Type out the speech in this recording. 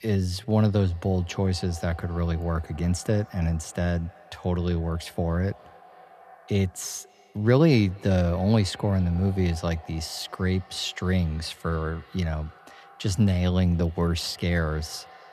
is one of those bold choices that could really work against it, and instead totally works for it. It's. Really, the only score in the movie is like these scrape strings for you know, just nailing the worst scares,